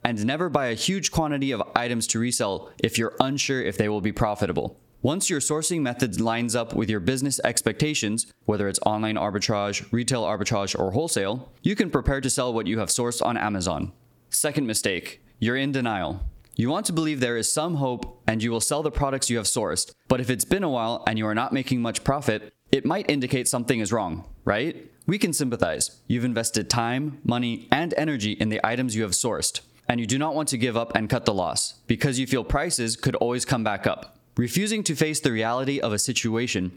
and never buy a huge quantity of items to resell if you're unsure if they will be profitable. Once your sourcing method lines up with your business expectations, whether it's online arbitrage, retail arbitrage, or wholesale, you can prepare to sell what you have sourced on Amazon. Second mistake you're in denial. You want to believe there is some hope and you will sell the products you have sourced, but if it's been a while and you are not making much profit, it might indicate something is wrong, right? We can sympathize. You've invested time, money, and energy in the items you have sourced, and you do not want to give up and cut the loss because you feel prices could always come back up. Refusing to face the reality of a situation